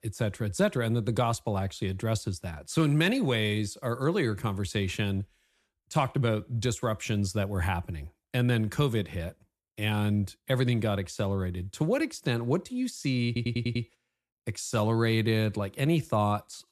et cetera, et cetera, and that the gospel actually addresses that. So, in many ways, our earlier conversation talked about disruptions that were happening and then COVID hit and everything got accelerated. To what extent, what do you see? Accelerated, like any thoughts